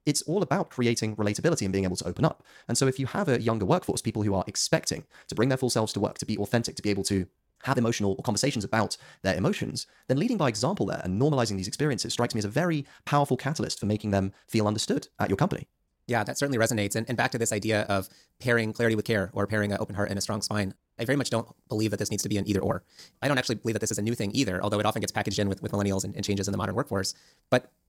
it's all about creating relatability and being able to open up and so if you have a younger workforce people who are expecting to bring their full selves to work to be authentic to be able to have emotional or conversations about their emotions then leading by example there and normalizing these experiences strikes me as a very powerful catalyst for making them feel understood at your company. Yeah, that certainly resonates. And, and back to this idea of pairing clarity with care or pairing an open heart and a strong spine, I very much don't believe that this needs to be an either or. I don't actually believe that this is a new thing either, although it often gets packaged in with, with millennials and, and changes in the modern workforce. But